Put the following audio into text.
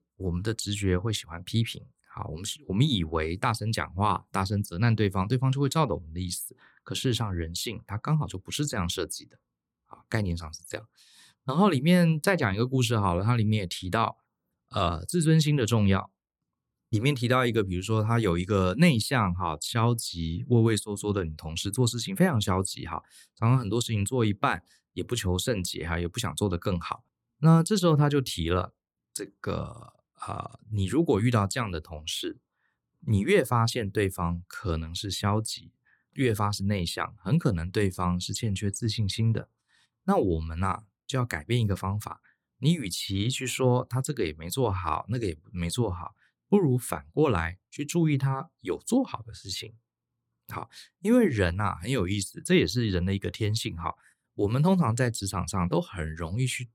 ，我们的直觉会喜欢批评。”啊，我们是我们以为大声讲话、大声责难对方，对方就会照道我们的意思。可事实上，人性它刚好就不是这样设计的啊，概念上是这样。然后里面再讲一个故事好了，它里面也提到呃自尊心的重要。里面提到一个，比如说他有一个内向、哈消极、畏畏缩缩的女同事，做事情非常消极哈，常常很多事情做一半也不求甚解哈，也不想做的更好。那这时候他就提了这个。啊、呃，你如果遇到这样的同事，你越发现对方可能是消极，越发是内向，很可能对方是欠缺自信心的。那我们啊就要改变一个方法。你与其去说他这个也没做好，那个也没做好，不如反过来去注意他有做好的事情。好，因为人呐、啊、很有意思，这也是人的一个天性哈。我们通常在职场上都很容易去